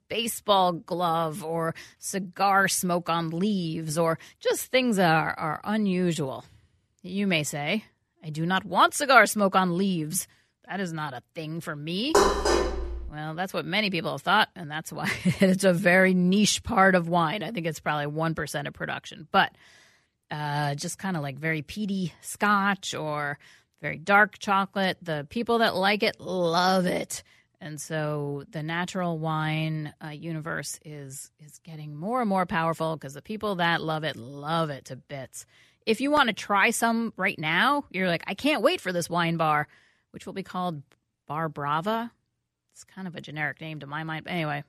baseball glove or cigar smoke on leaves or just things that are, are unusual. You may say, I do not want cigar smoke on leaves. That is not a thing for me. Well, that's what many people have thought, and that's why it's a very niche part of wine. I think it's probably 1% of production, but uh, just kind of like very peaty scotch or very dark chocolate. The people that like it love it. And so the natural wine uh, universe is is getting more and more powerful because the people that love it love it to bits. If you want to try some right now, you're like, I can't wait for this wine bar, which will be called Bar Brava. It's kind of a generic name to my mind. But anyway,